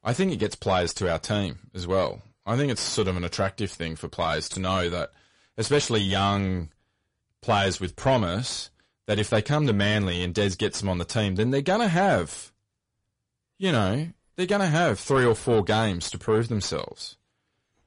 I think it gets players to our team as well. I think it's sort of an attractive thing for players to know that, especially young players with promise, that if they come to Manly and Des gets them on the team, then they're gonna have, you know, they're gonna have three or four games to prove themselves.